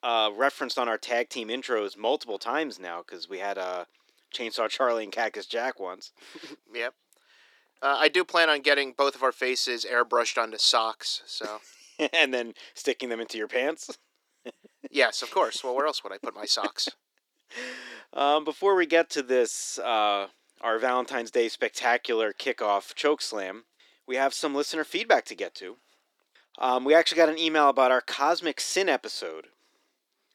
uh, referenced on our tag team intros multiple times now because we had a uh, Chainsaw Charlie and Cactus Jack once. yep, uh, I do plan on getting both of our faces airbrushed onto socks, so and then sticking them into your pants. yes, of course. Well, where else would I put my socks? um, before we get to this uh, our Valentine's Day spectacular kickoff choke slam, we have some listener feedback to get to. Um, we actually got an email about our Cosmic Sin episode.